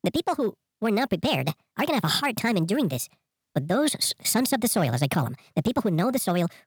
The people who were not prepared are going to have a hard time enduring this. But those sons of the soil, as I call them, the people who know the soil,